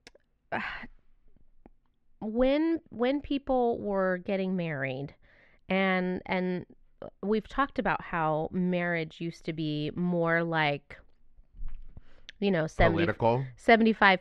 when when people were getting married and and we've talked about how marriage used to be more like you know